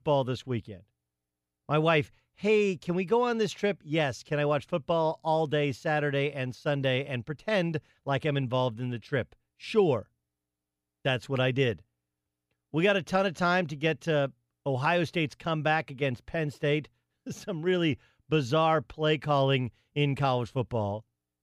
this weekend. My wife, hey, can we go on this trip? Yes, can I watch football all day Saturday and Sunday and pretend like I'm involved in the trip? sure that's what i did we got a ton of time to get to ohio state's comeback against penn state some really bizarre play calling in college football